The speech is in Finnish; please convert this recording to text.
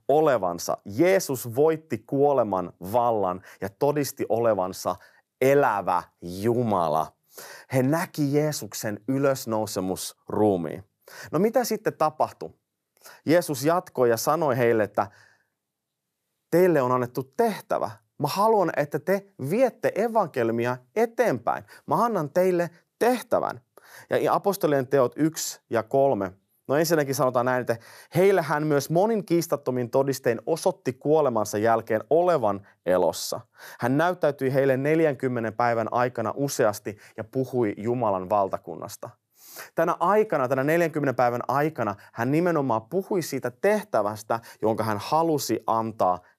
olevansa. Jeesus voitti kuoleman vallan ja todisti olevansa elävä Jumala. He näki Jeesuksen ylösnousemus ruumiin. No mitä sitten tapahtui? Jeesus jatkoi ja sanoi heille, että teille on annettu tehtävä. Mä haluan, että te viette evankelmia eteenpäin. Mä annan teille tehtävän. Ja apostolien teot 1 ja 3. No ensinnäkin sanotaan näin, että heille hän myös monin kiistattomin todistein osoitti kuolemansa jälkeen olevan elossa. Hän näyttäytyi heille 40 päivän aikana useasti ja puhui Jumalan valtakunnasta. Tänä aikana, tänä 40 päivän aikana, hän nimenomaan puhui siitä tehtävästä, jonka hän halusi antaa